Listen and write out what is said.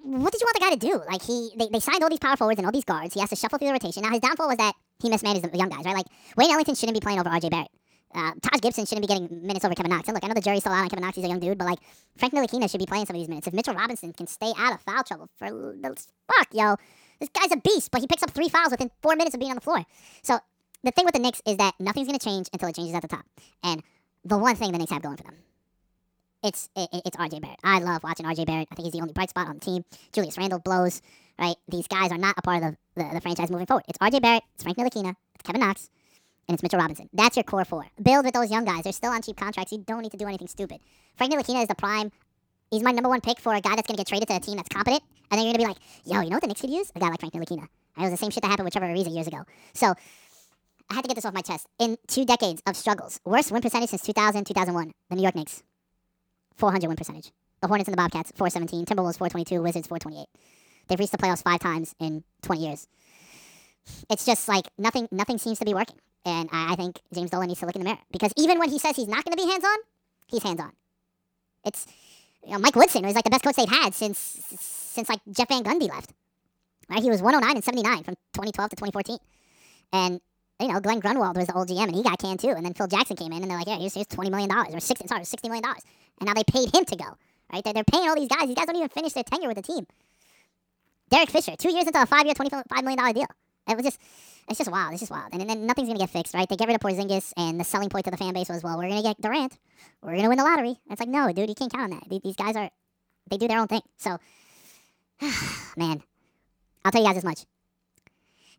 what did you want the guy to do like he they they signed all these power forwards and all these guards he has to shuffle through the rotation now his downfall was that he mismanaged the young guys right like wayne ellington shouldn't be playing over rj barrett uh taj gibson shouldn't be getting minutes over kevin knox and look i know the jury's still out on kevin knox he's a young dude but like Frank Nilakina should be playing some of these minutes. If Mitchell Robinson can stay out of foul trouble for the fuck, yo. This guy's a beast, but he picks up three fouls within four minutes of being on the floor. So the thing with the Knicks is that nothing's gonna change until it changes at the top. And the one thing the Knicks have going for them, it's it, it, it's RJ Barrett. I love watching RJ Barrett. I think he's the only bright spot on the team. Julius randall Blows, right? These guys are not a part of the the, the franchise moving forward. It's RJ Barrett, it's Frank Nilakina, it's Kevin Knox, and it's Mitchell Robinson. That's your core four. Build with those young guys. They're still on cheap contracts. You don't need to do anything stupid. Frank Nilakina is the prime, he's my number one pick for a guy that's gonna get traded to a team that's competent. And then you're gonna be like, yo, you know what the Knicks could use? A guy like Frank Nilakina it was the same shit that happened with Trevor Ariza years ago. So I had to get this off my chest in two decades of struggles. Worst win percentage since 2000-2001, the New York Knicks. 400 win percentage. The Hornets and the Bobcats 417, Timberwolves 422, Wizards 428. They've reached the playoffs 5 times in 20 years. It's just like nothing nothing seems to be working. And I think James Dolan needs to look in the mirror because even when he says he's not gonna be hands-on, he's hands-on. It's you know, Mike Woodson is like the best coach they've had since since like Jeff Van Gundy left. Right? He was one oh nine and seventy-nine from twenty twelve to twenty fourteen. And you know, Glenn Grunwald was the old GM and he got canned too. And then Phil Jackson came in and they're like, Yeah, here's here's twenty million dollars or sixty sorry, sixty million dollars. And now they paid him to go. Right? They're they're paying all these guys. These guys don't even finish their tenure with the team. Derek Fisher, two years into a five year twenty five million dollar deal. It was just it's just wild. It's just wild, and and then nothing's gonna get fixed, right? They get rid of Porzingis, and the selling point to the fan base was, well, we're gonna get Durant, we're gonna win the lottery. And it's like, no, dude, you can't count on that. These guys are, they do their own thing. So, man, I'll tell you guys this much: